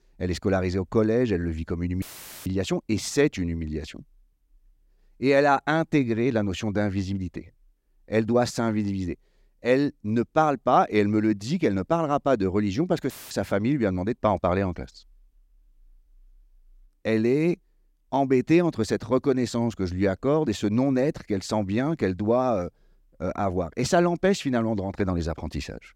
Elle est scolarisée au collège. Elle le vit comme une humiliation, et c'est une humiliation. Et elle a intégré la notion d'invisibilité. Elle doit s'invisibiliser. Elle ne parle pas, et elle me le dit, qu'elle ne parlera pas de religion parce que sa famille lui a demandé de ne pas en parler en classe. Elle est embêtée entre cette reconnaissance que je lui accorde et ce non-être qu'elle sent bien qu'elle doit euh, euh, avoir. Et ça l'empêche finalement de rentrer dans les apprentissages.